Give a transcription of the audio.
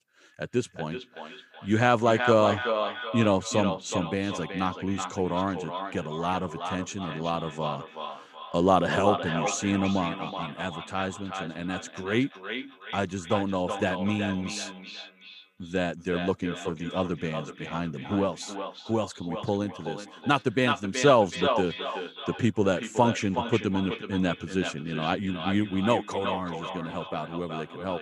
at this point you have like uh you know some some bands like knock loose code orange that get a lot of attention and a lot of uh a lot of help and you're seeing them on on advertisements and and that's great i just don't know if that means that they're looking for the other bands behind them. Who else? Who else can we pull into this? Not the bands themselves but the the people that function to put them in a, in that position, you know. I, you, we we know Code Orange is going to help out whoever they could